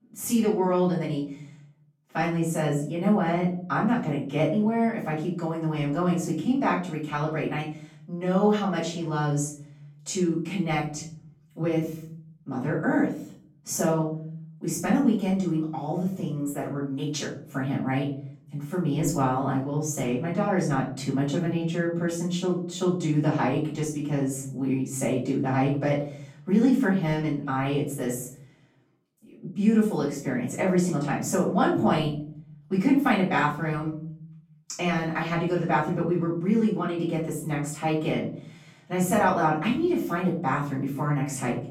see the world, and then he finally says, "You know what? I'm not going to get anywhere if I keep going the way I'm going." So he came back to recalibrate. And I know how much he loves to connect with Mother Earth. So we spent a weekend doing all the things that were nature for him, right? And for me as well. I will say, my daughter is not too much of a nature person. She'll she'll do the hike just because we say do the hike, but. Really, for him and I, it's this beautiful experience every single time. So, at one point, we couldn't find a bathroom and I had to go to the bathroom, but we were really wanting to get this next hike in. And I said out loud, I need to find a bathroom before our next hike.